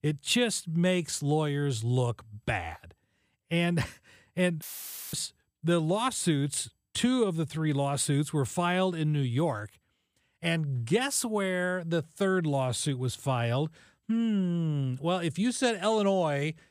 it just makes lawyers look bad and and course the lawsuits Two of the three lawsuits were filed in New York. And guess where the third lawsuit was filed? Hmm. Well, if you said Illinois,